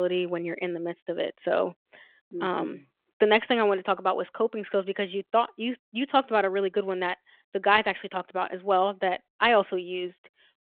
when you're in the midst of it so mm-hmm. um the next thing i want to talk about was coping skills because you thought you you talked about a really good one that the guys actually talked about as well that i also used